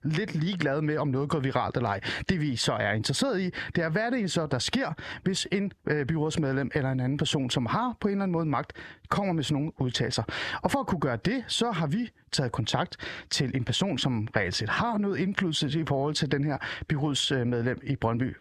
lidt ligeglade med, om noget går viralt eller ej. Det vi så er interesseret i, det er, hvad er det, så, der sker, hvis en byrådsmedlem eller en anden person, som har på en eller anden måde magt, kommer med sådan nogle udtalelser. Og for at kunne gøre det, så har vi taget kontakt til en person, som reelt set har noget indflydelse i forhold til den her byrådsmedlem i Brøndby